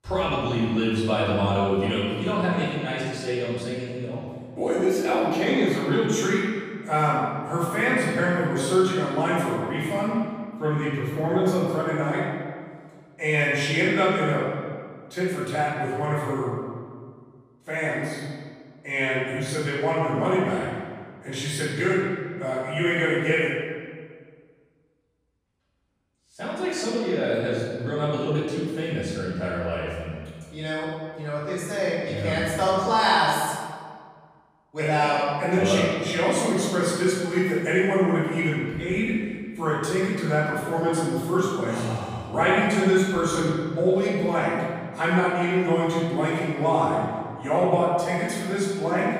probably lives by the motto of, you know, if you don't have anything nice to say, don't say anything at all. Boy, this L. King is a real treat. Um, her fans apparently were searching online for a refund from the performance on Friday night, and she ended up in a tit for tat with one of her fans, and who said they wanted their money back, and she said, "Good, uh, you ain't gonna get it." Sounds like somebody uh, has grown up a little bit too famous her entire life, and you know, you know what they say, you know. can't spell class. Without and, and then she, she also expressed disbelief that anyone would have even paid for a ticket to that performance in the first place. Oh. Writing to this person, holy blank, I'm not even going to blanking lie. Y'all bought tickets for this blank.